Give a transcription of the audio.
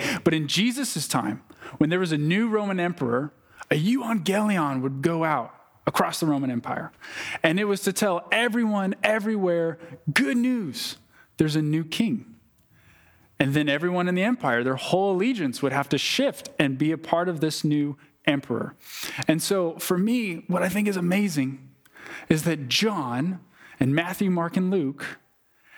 But in Jesus' time, when there was a new Roman emperor, a euangelion would go out across the Roman Empire. And it was to tell everyone everywhere good news, there's a new king. And then everyone in the empire, their whole allegiance would have to shift and be a part of this new emperor. And so for me, what I think is amazing is that John and Matthew, Mark, and Luke.